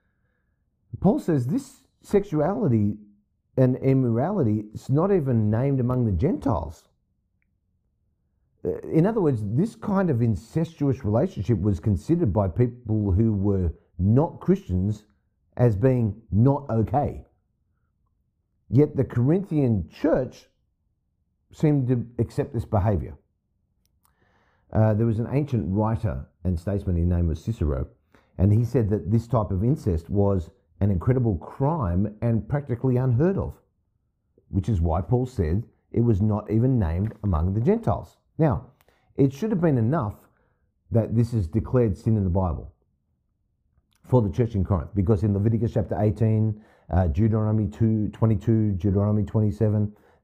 Paul says this sexuality and immorality is not even named among the Gentiles. In other words, this kind of incestuous relationship was considered by people who were not Christians as being not okay. Yet the Corinthian church seemed to accept this behavior. Uh, there was an ancient writer and statesman his name was cicero and he said that this type of incest was an incredible crime and practically unheard of which is why paul said it was not even named among the gentiles now it should have been enough that this is declared sin in the bible for the church in corinth because in leviticus chapter 18 uh, deuteronomy 2, 22 deuteronomy 27